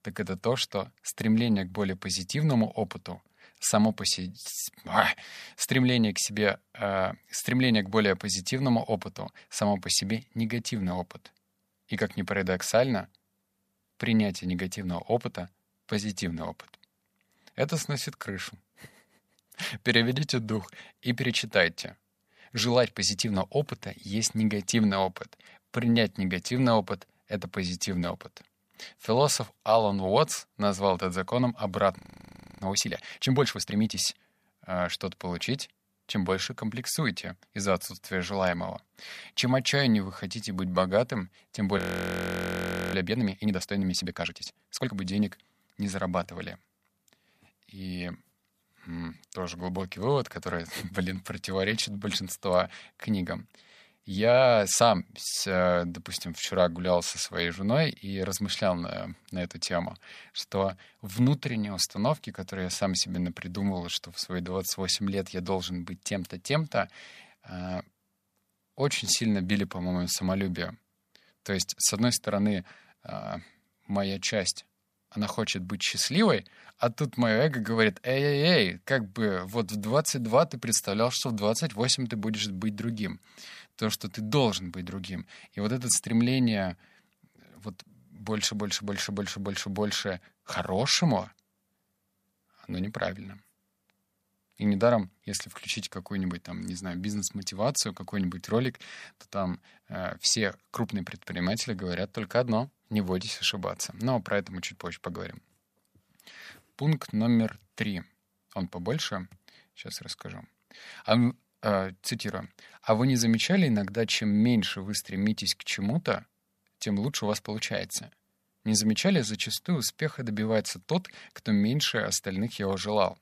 так это то, что стремление к более позитивному опыту само по си... а, стремление к себе э, стремление к более позитивному опыту само по себе негативный опыт и как ни парадоксально принятие негативного опыта позитивный опыт это сносит крышу переведите дух и перечитайте желать позитивного опыта есть негативный опыт принять негативный опыт это позитивный опыт Философ Алан Уотс назвал этот законом обратного усилия. Чем больше вы стремитесь э, что-то получить, чем больше комплексуете из-за отсутствия желаемого. Чем отчаяннее вы хотите быть богатым, тем более бедными и недостойными себе кажетесь, сколько бы денег не зарабатывали. И тоже глубокий вывод, который, блин, противоречит большинству книгам. Я сам, допустим, вчера гулял со своей женой и размышлял на, на эту тему: что внутренние установки, которые я сам себе напридумывал, что в свои 28 лет я должен быть тем-то, тем-то, очень сильно били, по моему, самолюбие. То есть, с одной стороны, моя часть она хочет быть счастливой, а тут мое эго говорит, эй-эй-эй, как бы вот в 22 ты представлял, что в 28 ты будешь быть другим, то, что ты должен быть другим. И вот это стремление вот больше-больше-больше-больше-больше-больше хорошему, оно неправильно. И недаром, если включить какую-нибудь там, не знаю, бизнес-мотивацию, какой-нибудь ролик, то там э, все крупные предприниматели говорят только одно – не бойтесь ошибаться. Но про это мы чуть позже поговорим. Пункт номер три. Он побольше. Сейчас расскажу. А, э, цитирую. А вы не замечали, иногда чем меньше вы стремитесь к чему-то, тем лучше у вас получается? Не замечали? Зачастую успеха добивается тот, кто меньше остальных его желал.